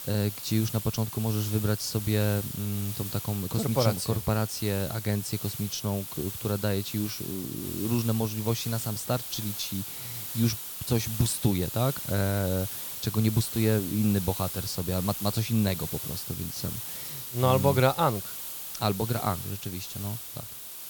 gdzie już na początku możesz wybrać sobie tą taką kosmiczną korporację, korporację agencję kosmiczną, która daje ci już różne możliwości na sam start, czyli ci już... Coś bustuje, tak? Czego nie bustuje inny bohater sobie, ale ma coś innego po prostu, więc. No albo gra Ang. Albo gra Ang rzeczywiście, no tak.